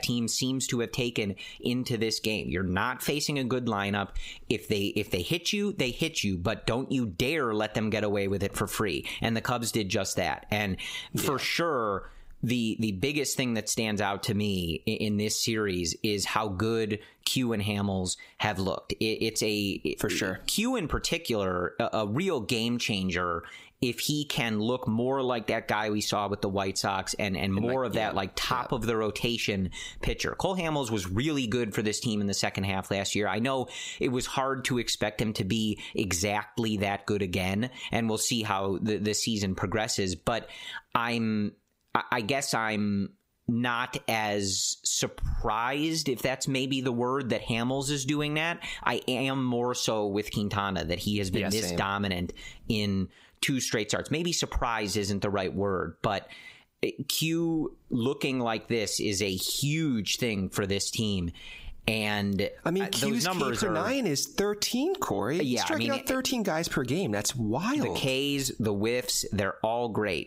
team seems to have taken into this game. You're not facing a good lineup if they if they hit you they hit you but don't you dare let them get away with it for free and the cubs did just that and yeah. for sure the the biggest thing that stands out to me in, in this series is how good q and hamels have looked it, it's a it, for sure q in particular a, a real game changer if he can look more like that guy we saw with the White Sox and and more and like, of that yeah, like top yeah. of the rotation pitcher. Cole Hamels was really good for this team in the second half last year. I know it was hard to expect him to be exactly that good again and we'll see how the this season progresses, but I'm I guess I'm not as surprised if that's maybe the word that Hamels is doing that. I am more so with Quintana that he has been yeah, this dominant in Two straight starts. Maybe surprise isn't the right word, but Q looking like this is a huge thing for this team. And I mean those Q's number nine is 13 Corey. Yeah, He's striking I mean, out 13 it, it, guys per game. That's wild. The K's, the whiffs, they're all